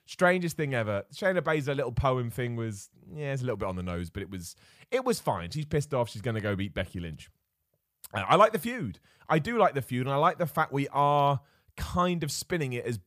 Strangest thing ever. Shayna Baszler, little poem thing was yeah, it's a little bit on the nose, but it was it was fine. She's pissed off. She's going to go beat Becky Lynch. I like the feud. I do like the feud, and I like the fact we are kind of spinning it as